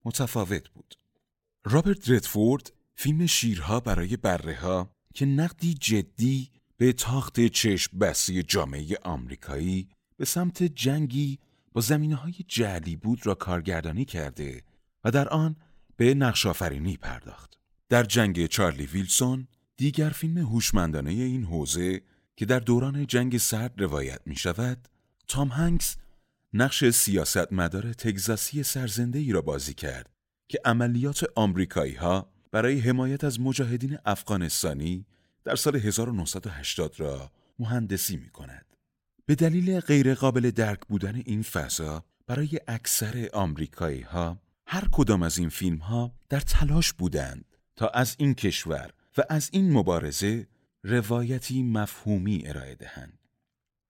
متفاوت بود. رابرت ردفورد فیلم شیرها برای برره ها که نقدی جدی به تاخت چشم بسی جامعه آمریکایی به سمت جنگی با زمینه های بود را کارگردانی کرده و در آن به نقش آفرینی پرداخت. در جنگ چارلی ویلسون دیگر فیلم هوشمندانه این حوزه که در دوران جنگ سرد روایت می شود تام هنگس نقش سیاست مدار تگزاسی سرزنده ای را بازی کرد که عملیات آمریکایی ها برای حمایت از مجاهدین افغانستانی در سال 1980 را مهندسی می کند. به دلیل غیرقابل درک بودن این فضا برای اکثر آمریکایی ها هر کدام از این فیلم ها در تلاش بودند تا از این کشور و از این مبارزه روایتی مفهومی ارائه دهند.